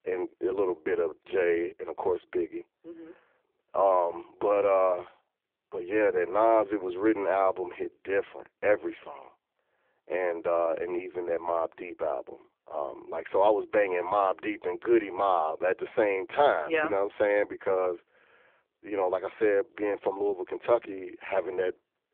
and a little bit of Jay and of course Biggie. Mm-hmm. Um, but uh, but yeah, that Nas it was written album hit different every song, and uh, and even that Mob Deep album. Um, like so, I was banging Mob Deep and Goody Mob at the same time. Yeah. You know what I'm saying? Because, you know, like I said, being from Louisville, Kentucky, having that